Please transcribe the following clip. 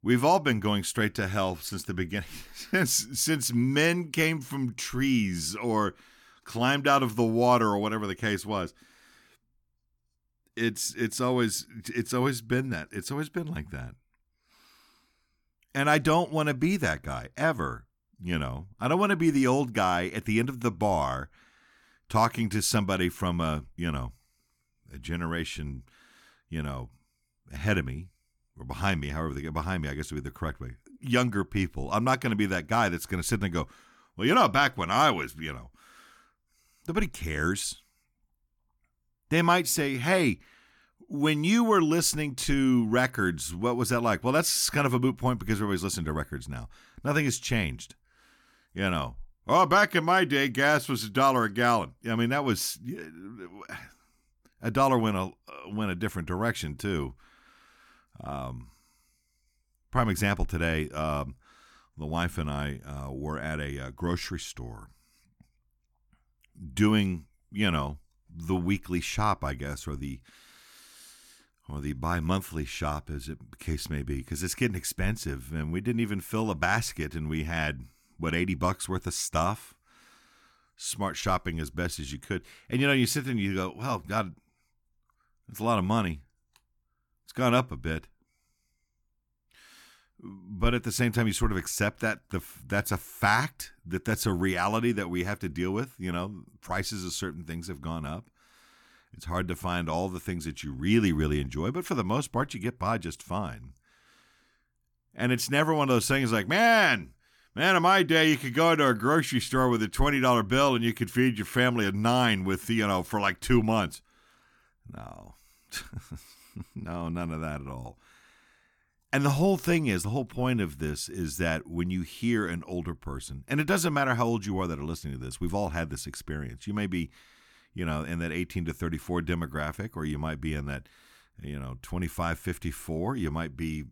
we've all been going straight to hell since the beginning, since since men came from trees or climbed out of the water or whatever the case was. It's it's always it's always been that. It's always been like that. And I don't wanna be that guy ever, you know. I don't want to be the old guy at the end of the bar talking to somebody from a, you know, a generation, you know, ahead of me or behind me, however they get behind me, I guess would be the correct way. Younger people. I'm not gonna be that guy that's gonna sit there and go, Well, you know, back when I was, you know Nobody cares. They might say, hey, when you were listening to records, what was that like? Well, that's kind of a moot point because everybody's listening to records now. Nothing has changed. You know, oh, back in my day, gas was a dollar a gallon. I mean, that was yeah, a dollar went a, went a different direction, too. Um, prime example today, um, the wife and I uh, were at a uh, grocery store doing, you know, the weekly shop i guess or the or the bi-monthly shop as it the case may be because it's getting expensive and we didn't even fill a basket and we had what 80 bucks worth of stuff smart shopping as best as you could and you know you sit there and you go well god it's a lot of money it's gone up a bit but at the same time, you sort of accept that the, that's a fact, that that's a reality that we have to deal with. You know, prices of certain things have gone up. It's hard to find all the things that you really, really enjoy. But for the most part, you get by just fine. And it's never one of those things like, man, man, in my day, you could go into a grocery store with a $20 bill and you could feed your family a nine with, you know, for like two months. No, no, none of that at all and the whole thing is the whole point of this is that when you hear an older person and it doesn't matter how old you are that are listening to this we've all had this experience you may be you know in that 18 to 34 demographic or you might be in that you know 25 54 you might be